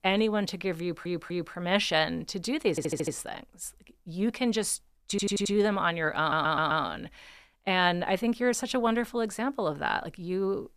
anyone to give you permission to do these things. Like, you can just do them on your own. And I think you're such a wonderful example of that. Like you